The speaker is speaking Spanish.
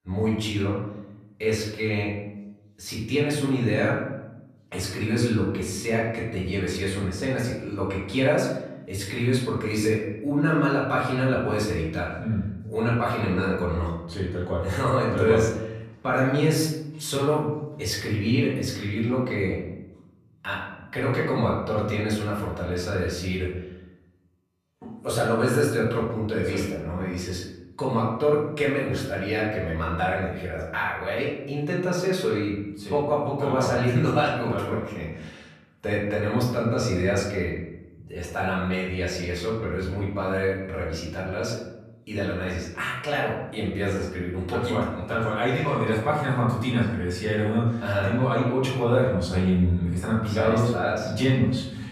muy chido es que si tienes una idea escribes lo que sea que te lleve si es una escena si lo que quieras escribes porque dice una mala página la puedes editar mm. una página en blanco no sí tal cual ¿No? entonces tal cual. para mí es solo escribir escribir lo que ah, creo que como actor tienes una fortaleza de decir o sea, lo ves desde otro punto de vista, sí. no? Y dices, como actor, ¿qué me gustaría que me mandaran y dijeras, ah, güey, intentas eso y sí, poco a poco va cual. saliendo algo tal porque te, tenemos tantas ideas que están a medias y eso, pero es muy padre revisitarlas. Y dale análisis, ah, claro, y empiezas a escribir un poquito. Tal cual, tal cual. Ahí tengo, de las páginas matutinas que le decía, tengo, hay ocho cuadernos ahí en, que están apilados, o sea, llenos.